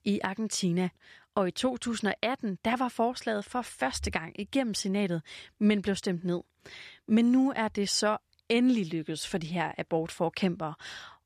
i Argentina. Og i 2018, der var forslaget for første gang igennem senatet, men blev stemt ned. Men nu er det så endelig lykkedes for de her abortforkæmpere.